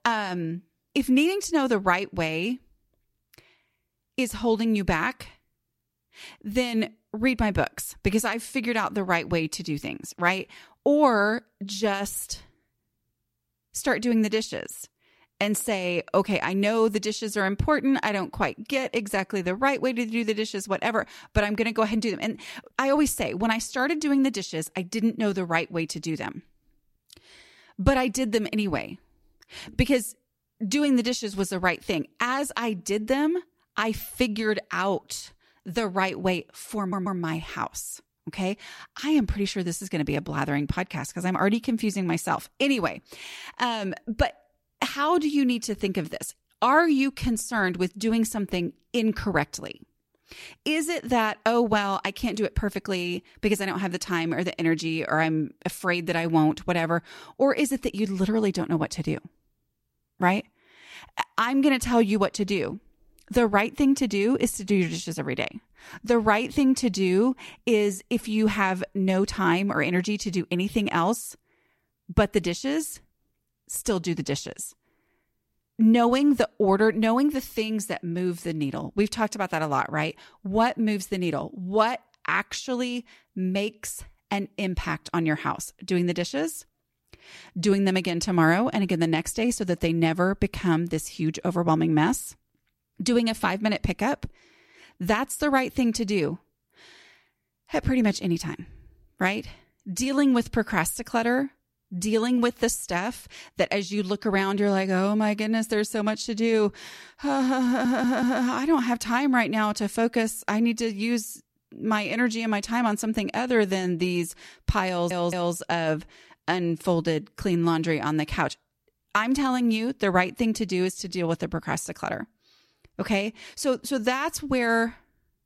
if needing to know the right way is holding you back, then Read my books because I figured out the right way to do things, right? Or just start doing the dishes and say, okay, I know the dishes are important. I don't quite get exactly the right way to do the dishes, whatever, but I'm going to go ahead and do them. And I always say, when I started doing the dishes, I didn't know the right way to do them, but I did them anyway because doing the dishes was the right thing. As I did them, I figured out. The right way for my house. Okay. I am pretty sure this is going to be a blathering podcast because I'm already confusing myself anyway. Um, but how do you need to think of this? Are you concerned with doing something incorrectly? Is it that? Oh, well, I can't do it perfectly because I don't have the time or the energy or I'm afraid that I won't, whatever. Or is it that you literally don't know what to do? Right. I'm going to tell you what to do. The right thing to do is to do your dishes every day. The right thing to do is if you have no time or energy to do anything else, but the dishes, still do the dishes. Knowing the order, knowing the things that move the needle. We've talked about that a lot, right? What moves the needle? What actually makes an impact on your house? Doing the dishes, doing them again tomorrow and again the next day so that they never become this huge overwhelming mess doing a five minute pickup that's the right thing to do at pretty much any time right dealing with procrastic clutter, dealing with the stuff that as you look around you're like oh my goodness there's so much to do i don't have time right now to focus i need to use my energy and my time on something other than these piles of unfolded clean laundry on the couch i'm telling you the right thing to do is to deal with the clutter. Okay. So so that's where